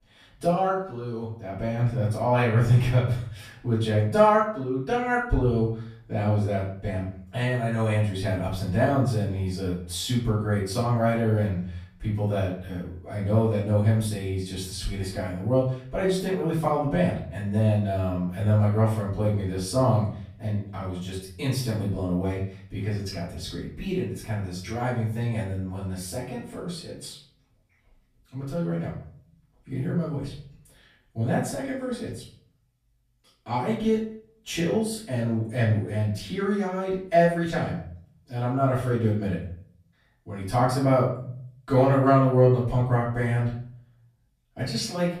dark blue that band that's all i ever think of with jack dark blue dark blue that was that band and i know andrew's had ups and downs and he's a super great songwriter and People that uh, I know that know him say he's just the sweetest guy in the world, but I just didn't really follow the band. And then, um, and then my girlfriend played me this song, and I was just instantly blown away because it's got this great beat and it's kind of this driving thing. And then when the second verse hits, I'm gonna tell you right now, you can hear my voice. When that second verse hits, I get chills and and and teary eyed every time, and I'm not afraid to admit it. When he talks about Going around the world in a punk rock band. I just like,